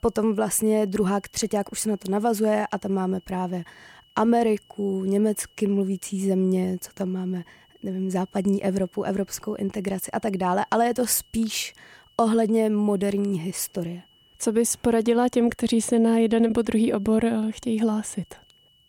potom vlastně druhá jak už se na to navazuje a tam máme právě. Ameriku, německy mluvící země, co tam máme, nevím, západní Evropu, evropskou integraci a tak dále, ale je to spíš ohledně moderní historie. Co bys poradila těm, kteří se na jeden nebo druhý obor chtějí hlásit?